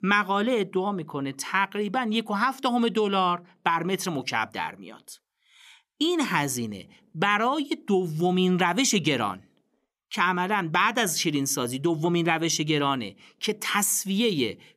مقاله ادعا میکنه تقریبا یک و هفته دلار بر متر مکعب در میاد این هزینه برای دومین روش گران که عملا بعد از شیرین سازی دومین روش گرانه که تصویه